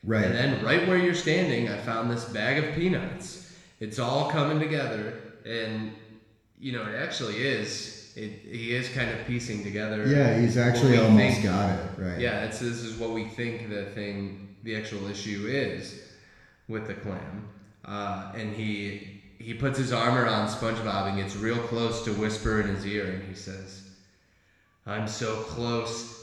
Right, and then right where you're standing, I found this bag of peanuts. It's all coming together, and you know, it actually is. It he is kind of piecing together. Yeah, he's actually what we almost think, got it right. Yeah, it's, this is what we think the thing, the actual issue is with the clam. Uh, and he he puts his arm around SpongeBob and gets real close to whisper in his ear, and he says. I'm so close